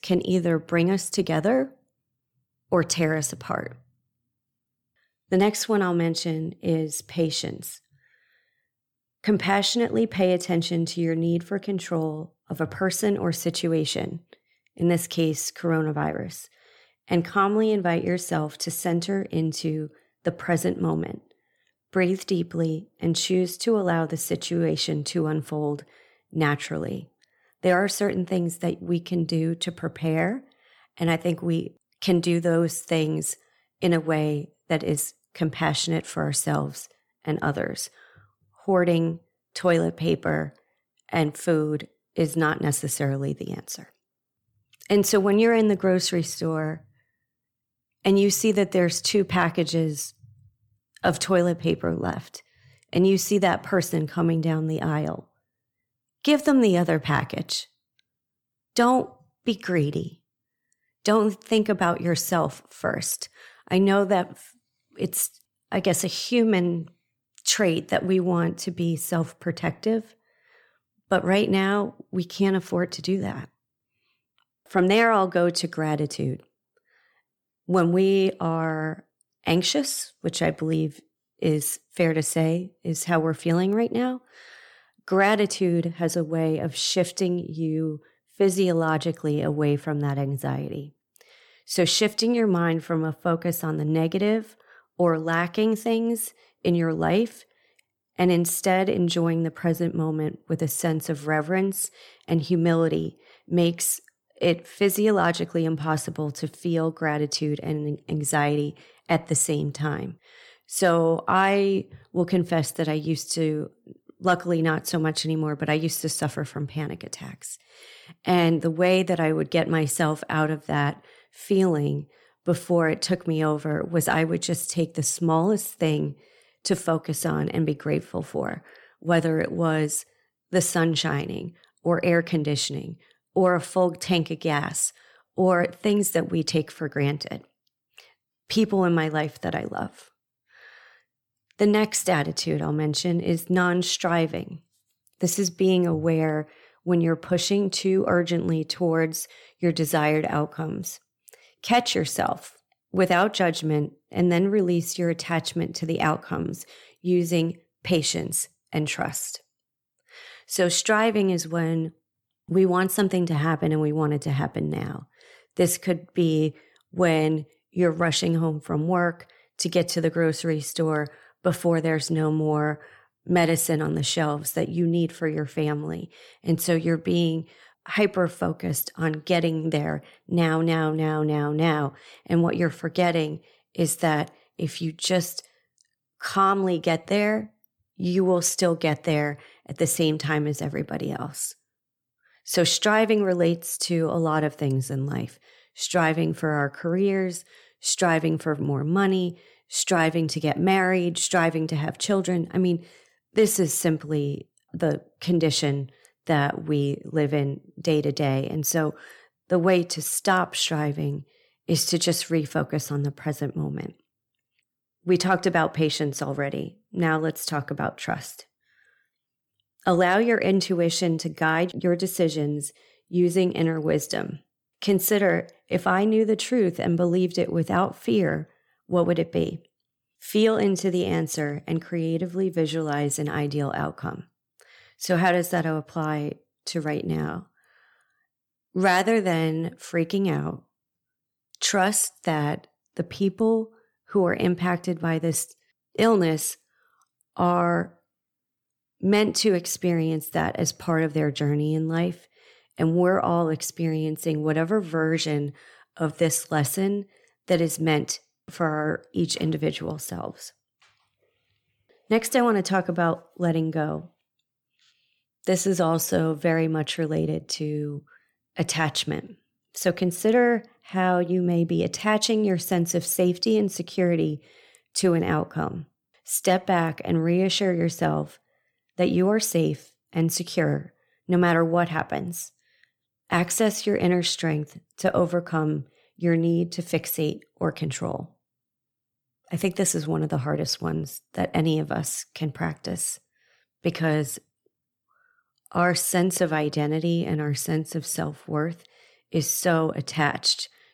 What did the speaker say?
can either bring us together or tear us apart. The next one I'll mention is patience. Compassionately pay attention to your need for control of a person or situation, in this case, coronavirus, and calmly invite yourself to center into the present moment. Breathe deeply and choose to allow the situation to unfold naturally. There are certain things that we can do to prepare, and I think we can do those things in a way that is. Compassionate for ourselves and others. Hoarding toilet paper and food is not necessarily the answer. And so when you're in the grocery store and you see that there's two packages of toilet paper left and you see that person coming down the aisle, give them the other package. Don't be greedy. Don't think about yourself first. I know that. It's, I guess, a human trait that we want to be self protective. But right now, we can't afford to do that. From there, I'll go to gratitude. When we are anxious, which I believe is fair to say is how we're feeling right now, gratitude has a way of shifting you physiologically away from that anxiety. So, shifting your mind from a focus on the negative. Or lacking things in your life and instead enjoying the present moment with a sense of reverence and humility makes it physiologically impossible to feel gratitude and anxiety at the same time. So, I will confess that I used to, luckily not so much anymore, but I used to suffer from panic attacks. And the way that I would get myself out of that feeling before it took me over was i would just take the smallest thing to focus on and be grateful for whether it was the sun shining or air conditioning or a full tank of gas or things that we take for granted people in my life that i love the next attitude i'll mention is non-striving this is being aware when you're pushing too urgently towards your desired outcomes Catch yourself without judgment and then release your attachment to the outcomes using patience and trust. So, striving is when we want something to happen and we want it to happen now. This could be when you're rushing home from work to get to the grocery store before there's no more medicine on the shelves that you need for your family. And so, you're being Hyper focused on getting there now, now, now, now, now. And what you're forgetting is that if you just calmly get there, you will still get there at the same time as everybody else. So striving relates to a lot of things in life striving for our careers, striving for more money, striving to get married, striving to have children. I mean, this is simply the condition. That we live in day to day. And so the way to stop striving is to just refocus on the present moment. We talked about patience already. Now let's talk about trust. Allow your intuition to guide your decisions using inner wisdom. Consider if I knew the truth and believed it without fear, what would it be? Feel into the answer and creatively visualize an ideal outcome. So, how does that apply to right now? Rather than freaking out, trust that the people who are impacted by this illness are meant to experience that as part of their journey in life. And we're all experiencing whatever version of this lesson that is meant for our, each individual selves. Next, I want to talk about letting go. This is also very much related to attachment. So consider how you may be attaching your sense of safety and security to an outcome. Step back and reassure yourself that you are safe and secure no matter what happens. Access your inner strength to overcome your need to fixate or control. I think this is one of the hardest ones that any of us can practice because. Our sense of identity and our sense of self worth is so attached